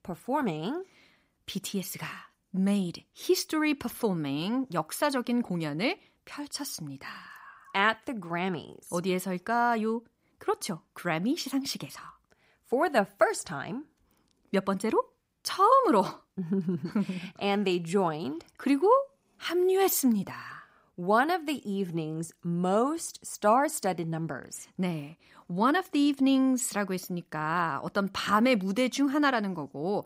performing. BTS가 made history performing 역사적인 공연을 펼쳤습니다. At the Grammys 어디에서일까요? 그렇죠, Grammy 시상식에서. For the first time 몇 번째로 처음으로. and they joined 그리고. 합류했습니다. One of the evening's most star-studded numbers. 네, one of the evening's 라고 했으니까 어떤 밤의 무대 중 하나라는 거고